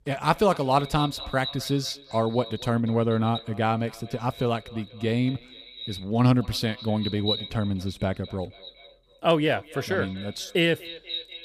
I feel like a lot of times practices are what determine whether or not a guy makes the team. I feel like the game is one hundred percent going to be what determines this backup role. Oh yeah, for sure. I mean, that's if